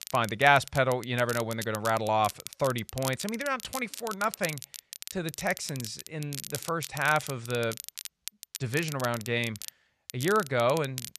find the gas pedal, you never know when they're going to rattle off 30 points. I mean, they're on 24-nothing to the Texans in the first half of the division around game a year ago and